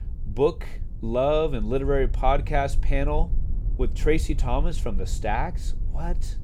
book. Love and literary podcast panel with Tracy Thomas from the Stacks. What?